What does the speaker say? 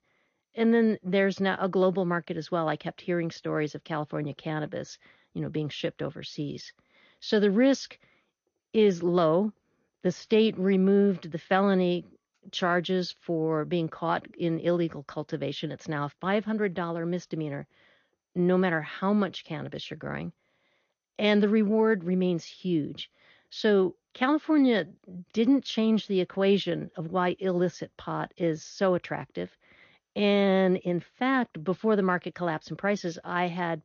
and then there's now a global market as well i kept hearing stories of california cannabis you know being shipped overseas so the risk is low the state removed the felony charges for being caught in illegal cultivation it's now a $500 misdemeanor no matter how much cannabis you're growing. And the reward remains huge. So, California didn't change the equation of why illicit pot is so attractive. And in fact, before the market collapsed in prices, I had